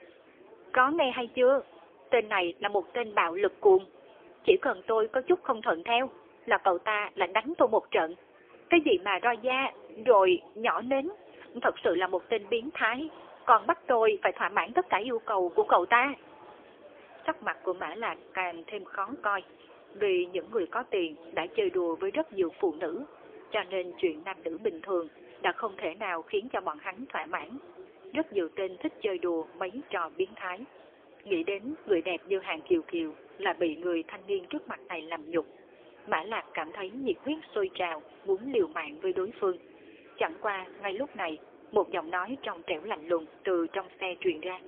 Có nghe hay chưa? Tên này là một tên bạo lực cuồng. Chỉ cần tôi có chút không thuận theo là cậu ta lại đánh tôi một trận. Cái gì mà roi da rồi nhỏ nến thật sự là một tên biến thái còn bắt tôi phải thỏa mãn tất cả yêu cầu của cậu ta sắc mặt của mã lạc càng thêm khó coi vì những người có tiền đã chơi đùa với rất nhiều phụ nữ cho nên chuyện nam nữ bình thường đã không thể nào khiến cho bọn hắn thỏa mãn rất nhiều tên thích chơi đùa mấy trò biến thái nghĩ đến người đẹp như hàng kiều kiều là bị người thanh niên trước mặt này làm nhục mã lạc cảm thấy nhiệt huyết sôi trào muốn liều mạng với đối phương Chẳng qua ngay lúc này Một giọng nói trong trẻo lạnh lùng Từ trong xe truyền ra